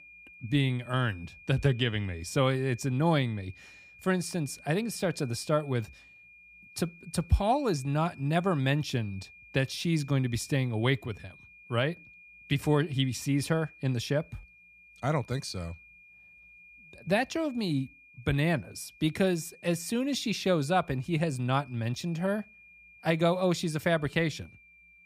being earned that they're giving me so it's annoying me for instance i think it starts at the start with to paul is not never mentioned that she's going to be staying awake with him, right? Before he sees her in the ship? I don't think so. That drove me bananas because as soon as she shows up and he has not mentioned her, I go, oh, she's a fabrication